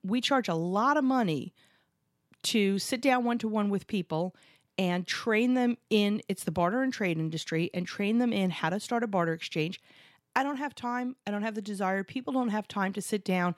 we charge a lot of money to sit down one to one with people and train them in—it's the barter and trade industry—and train them in how to start a barter exchange. I don't have time. I don't have the desire. People don't have time to sit down